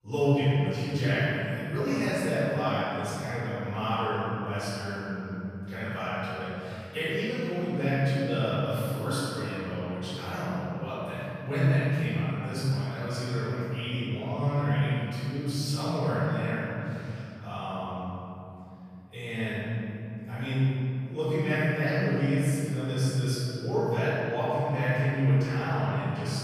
logan with hugh jackman it really has that vibe this kind of like modern western kind of vibe to it and even going back to the the first rambo which i don't know what that when that came on at this point that was either like 81 or 82 somewhere in there um and i mean looking back at that movie it's you know this this war vet walking back into a town and just